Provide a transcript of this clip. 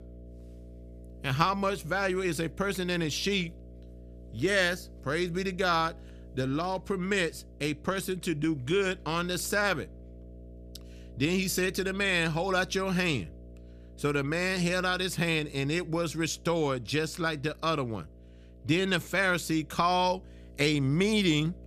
And how much value is a person in a sheep? Yes, praise be to God. The law permits a person to do good on the Sabbath. Then he said to the man, Hold out your hand. So the man held out his hand and it was restored, just like the other one. Then the Pharisee called a meeting.